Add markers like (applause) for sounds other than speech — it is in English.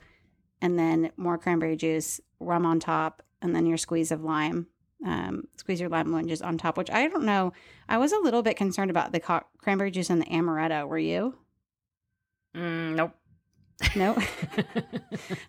And then more cranberry juice, rum on top. And then your squeeze of lime. Um, squeeze your lime wedges on top, which I don't know. I was a little bit concerned about the co- cranberry juice and the amaretto. Were you? Mm, nope. (laughs) no. <Nope. laughs>